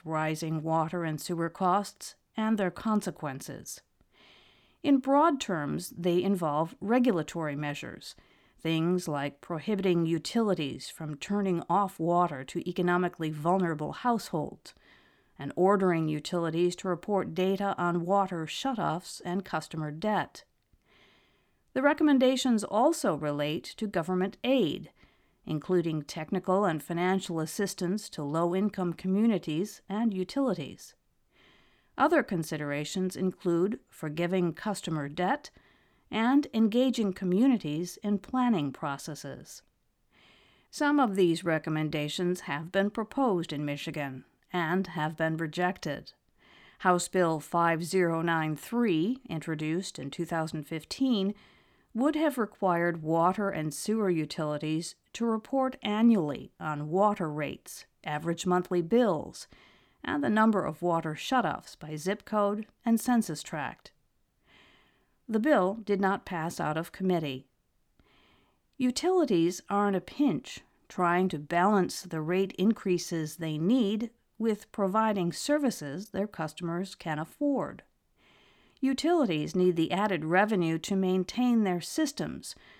rising water and sewer costs and their consequences. In broad terms, they involve regulatory measures, things like prohibiting utilities from turning off water to economically vulnerable households, and ordering utilities to report data on water shutoffs and customer debt. The recommendations also relate to government aid, including technical and financial assistance to low income communities and utilities. Other considerations include forgiving customer debt and engaging communities in planning processes. Some of these recommendations have been proposed in Michigan and have been rejected. House Bill 5093, introduced in 2015, would have required water and sewer utilities to report annually on water rates, average monthly bills, and the number of water shutoffs by zip code and census tract. The bill did not pass out of committee. Utilities aren't a pinch trying to balance the rate increases they need with providing services their customers can afford. Utilities need the added revenue to maintain their systems